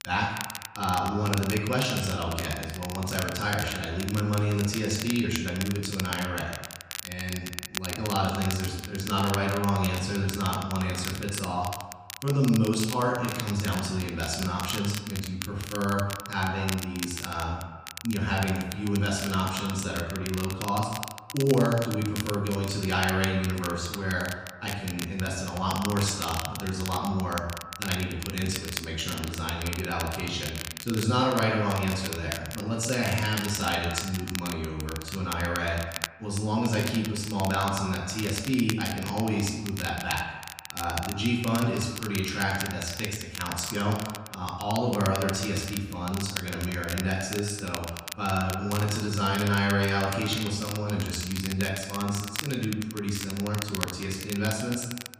back. Uh, one of the big questions that I'll get is well, once I retire, should I leave my money in the TSP or should I move it to an IRA? And like a lot of things, there's there's not a right or wrong answer. There's not one answer fits all. For the most part, it comes down to the investment options. You know Do you prefer having these, um, you know having a few investment options that are pretty low cost? Or do we prefer going to the IRA universe where I can invest in a lot more stuff, but there's a lot more, That I need to put into it to make sure I'm designing a good allocation. So there's not a right or wrong answer there. But let's say I have decided to move money over to an IRA. Well, as long as I keep a small balance in that TSP, I can always move that back. Uh, The G fund is pretty attractive as fixed accounts go. Uh, All of our other TSP funds are gonna mirror indexes. So if I wanted to design an IRA allocation with someone and just use index funds, it's gonna do pretty similar to our TSP investments